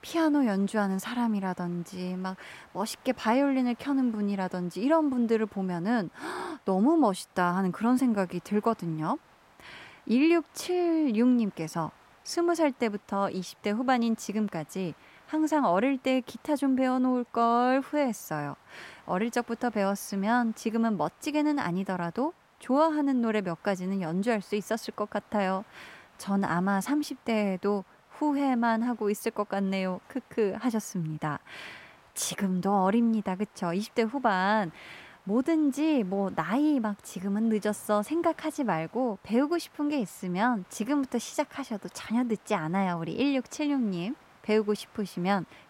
피아노 연주하는 사람이라든지 막 멋있게 바이올린을 켜는 분이라든지 이런 분들을 보면은 너무 멋있다 하는 그런 생각이 들거든요. 1676님께서 스무살 때부터 20대 후반인 지금까지 항상 어릴 때 기타 좀 배워놓을 걸 후회했어요. 어릴 적부터 배웠으면 지금은 멋지게는 아니더라도 좋아하는 노래 몇 가지는 연주할 수 있었을 것 같아요. 전 아마 30대에도 후회만 하고 있을 것 같네요. 크크 하셨습니다. 지금도 어립니다. 그쵸? 20대 후반. 뭐든지, 뭐, 나이 막 지금은 늦었어 생각하지 말고 배우고 싶은 게 있으면 지금부터 시작하셔도 전혀 늦지 않아요. 우리 1676님 배우고 싶으시면